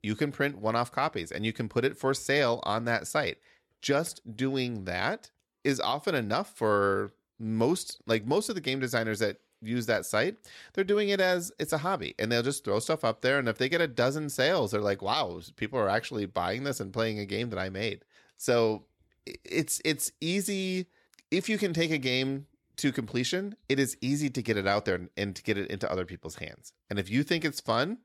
you can print one-off copies, and you can put it for sale on that site. Just doing that is often enough for most, like most of the game designers that. Use that site. They're doing it as it's a hobby, and they'll just throw stuff up there. And if they get a dozen sales, they're like, "Wow, people are actually buying this and playing a game that I made." So it's it's easy if you can take a game to completion. It is easy to get it out there and, and to get it into other people's hands. And if you think it's fun,